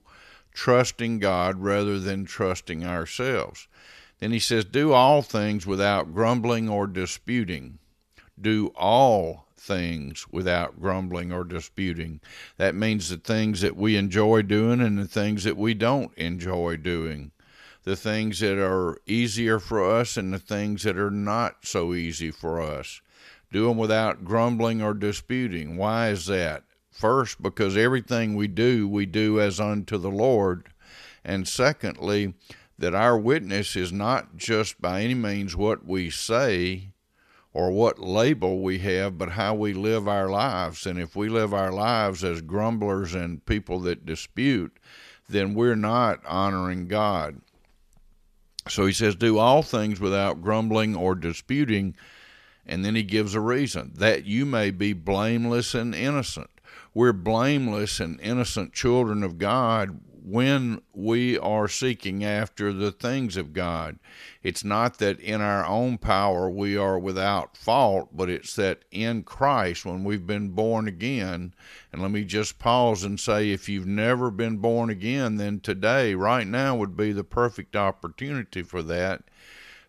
Trusting God rather than trusting ourselves. Then he says, Do all things without grumbling or disputing. Do all things without grumbling or disputing. That means the things that we enjoy doing and the things that we don't enjoy doing. The things that are easier for us and the things that are not so easy for us. Do them without grumbling or disputing. Why is that? First, because everything we do, we do as unto the Lord. And secondly, that our witness is not just by any means what we say or what label we have, but how we live our lives. And if we live our lives as grumblers and people that dispute, then we're not honoring God. So he says, Do all things without grumbling or disputing. And then he gives a reason that you may be blameless and innocent we're blameless and innocent children of god when we are seeking after the things of god it's not that in our own power we are without fault but it's that in christ when we've been born again and let me just pause and say if you've never been born again then today right now would be the perfect opportunity for that